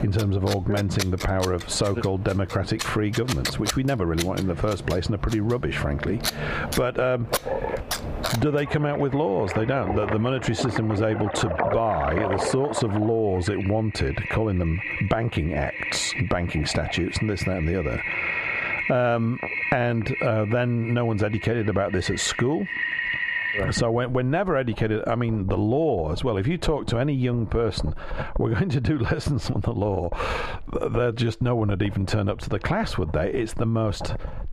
in terms of augmenting the power of so-called democratic free governments, which we never really want in the first place and are pretty rubbish, frankly. But um, do they come out with laws? They don't. That The monetary system was able to buy the sorts of laws it wanted, calling them banking acts, banking statutes, and this, that, and the other. Um, and uh, then no one's educated about this at school. Right. So we're, we're never educated. I mean, the law as well. If you talk to any young person, we're going to do lessons on the law. they just, no one would even turn up to the class, would they? It's the most